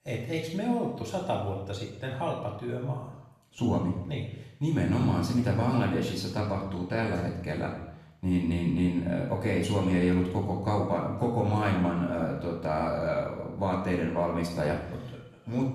että eikö me oltu sata vuotta sitten halpatyömaa? Suomi? Niin. Nimenomaan se, mitä Bangladesissa tapahtuu tällä hetkellä, niin, niin, niin äh, okei, Suomi ei ollut koko, kaupa, koko maailman äh, tota, äh, vaatteiden valmistaja, Mut, no.